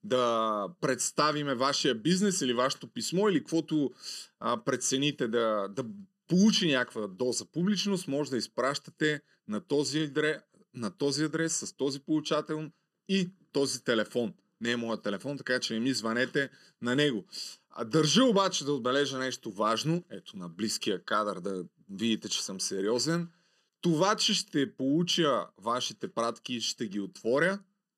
да представиме вашия бизнес или вашето писмо или каквото прецените да, да Получи някаква доза публичност, може да изпращате на този, адрес, на този адрес с този получател и този телефон. Не е моят телефон, така че не ми звънете на него. А държа обаче да отбележа нещо важно, ето на близкия кадър, да видите, че съм сериозен, това, че ще получа вашите пратки, ще ги отворя,